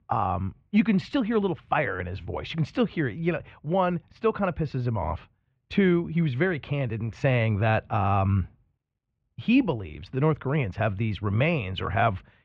um, you can still hear a little fire in his voice. You can still hear, you know, one, still kind of pisses him off. Two, he was very candid in saying that um, he believes the North Koreans have these remains or have,